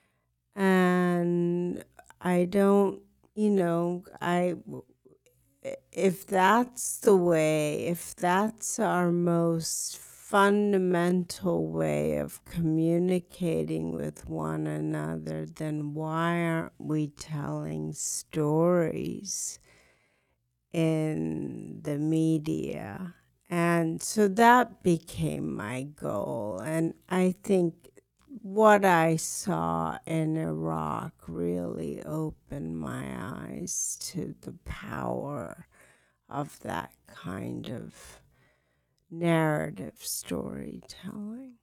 and i don't you know i if that's the way, if that's our most fundamental way of communicating with one another, then why aren't we telling stories in the media? And so that became my goal. And I think what I saw in Iraq really opened my eyes to the power of that kind of narrative storytelling.